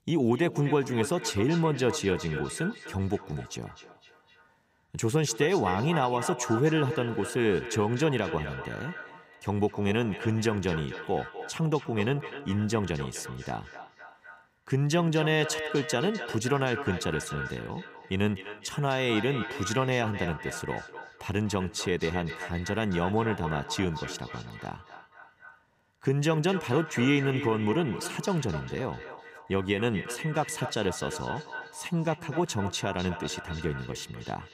이 5대 궁궐 중에서 제일 먼저 지어진 곳은 경복궁이죠. 조선시대에 왕이 나와서 조회를 하던 곳을 정전이라고 하는데 경복궁에는 근정전이 있고 창덕궁에는 인정전이 있습니다. 근정전의 첫 글자는 부지런할 근자를 쓰는데요. 이는 천하의 일은 부지런해야 한다는 뜻으로 다른 정치에 대한 간절한 염원을 담아 지은 것이라고 합니다. 근정전 바로 뒤에 있는 건물은 사정전인데요. 여기에는 생각사자를 써서 생각하고 정치하라는 뜻이 담겨 있는 것입니다.